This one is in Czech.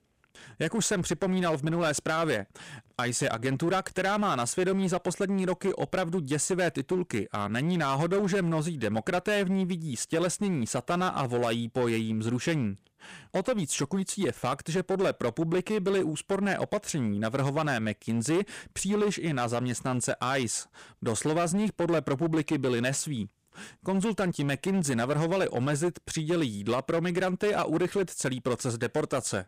Jak už jsem připomínal v minulé zprávě, ICE je agentura, která má na svědomí za poslední roky opravdu děsivé titulky a není náhodou, že mnozí demokraté v ní vidí stělesnění satana a volají po jejím zrušení. O to víc šokující je fakt, že podle propubliky byly úsporné opatření navrhované McKinsey příliš i na zaměstnance ICE. Doslova z nich podle propubliky byly nesví. Konzultanti McKinsey navrhovali omezit příděl jídla pro migranty a urychlit celý proces deportace.